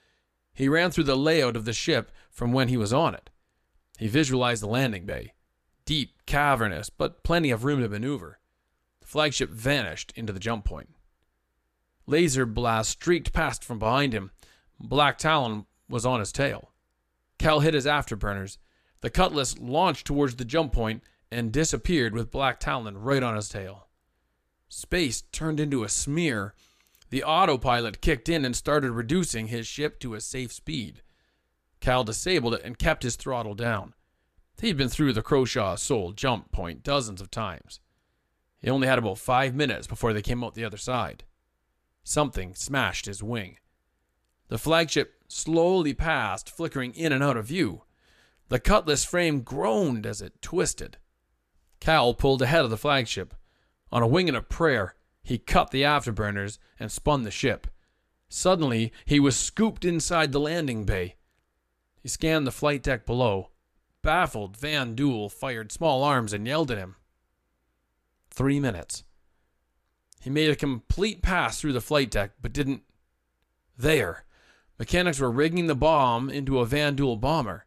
He ran through the layout of the ship from when he was on it. He visualized the landing bay deep, cavernous, but plenty of room to maneuver. The flagship vanished into the jump point. Laser blast streaked past from behind him. Black Talon was on his tail. Cal hit his afterburners. The cutlass launched towards the jump point and disappeared with Black Talon right on his tail. Space turned into a smear. The autopilot kicked in and started reducing his ship to a safe speed. Cal disabled it and kept his throttle down. He'd been through the Crowshaw Soul jump point dozens of times. He only had about five minutes before they came out the other side. Something smashed his wing. The flagship slowly passed, flickering in and out of view. The cutlass frame groaned as it twisted. Cal pulled ahead of the flagship. On a wing and a prayer, he cut the afterburners and spun the ship. Suddenly, he was scooped inside the landing bay. He scanned the flight deck below. Baffled, Van Dool fired small arms and yelled at him. Three minutes. He made a complete pass through the flight deck, but didn't. There. Mechanics were rigging the bomb into a Van Dual bomber.